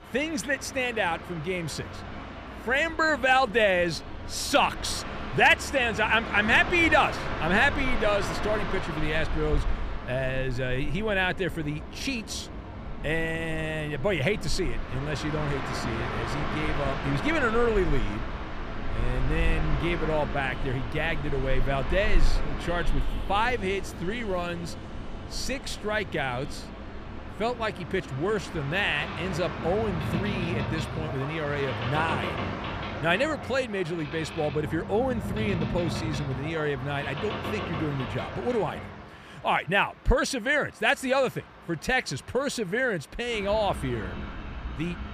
things that stand out from Game Six. Framber Valdez sucks. That stands out. I'm, I'm happy he does. I'm happy he does the starting pitcher for the Astros as uh, he went out there for the cheats. And boy, you hate to see it, unless you don't hate to see it. As he gave up, he was given an early lead and then gave it all back there he gagged it away valdez charged with five hits three runs six strikeouts felt like he pitched worse than that ends up 0-3 at this point with an era of nine now i never played major league baseball but if you're 0-3 in the postseason with an era of nine i don't think you're doing your job but what do i know all right now perseverance that's the other thing for texas perseverance paying off here the